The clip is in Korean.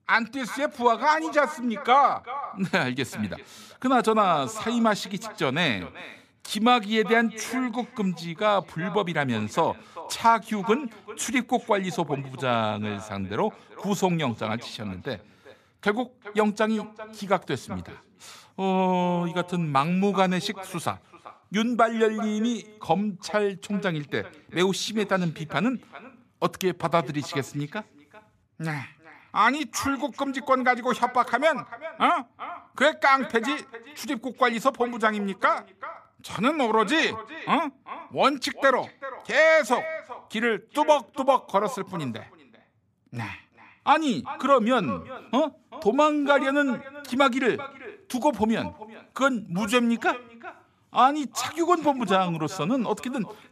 안뜰수의 부하가 아니지 않습니까? 네, 알겠습니다. 그나저나 사임하시기 직전에 기학의에 대한 출국금지가 불법이라면서 차기욱은 출입국관리소 본부장을 상대로 구속영장을 치셨는데, 결국 영장이 기각됐습니다. 어, 이 같은 막무가내식 수사. 윤발열 님이 검찰총장일 때 매우 심했다는 비판은 어떻게 받아들이시겠습니까? 네. 아니, 출국금지권 가지고 협박하면, 어? 그게 깡패지 출입국관리소 본부장입니까? 저는 오로지, 어? 원칙대로 계속 길을 뚜벅뚜벅 걸었을 뿐인데. 네. 아니, 그러면, 어? 도망가려는 기마기를 두고 보면 그건 무죄입니까? 아니, 차규권 본부장으로서는 어떻게든